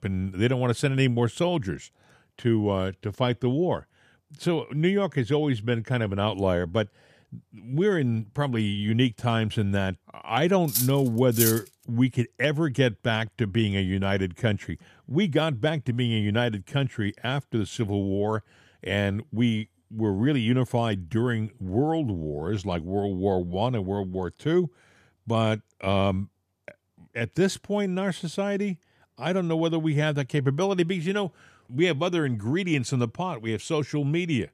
and they don't want to send any more soldiers to, uh, to fight the war. So New York has always been kind of an outlier but we're in probably unique times in that I don't know whether we could ever get back to being a united country. We got back to being a united country after the Civil War and we were really unified during world wars like World War 1 and World War 2 but um at this point in our society I don't know whether we have that capability because you know we have other ingredients in the pot. We have social media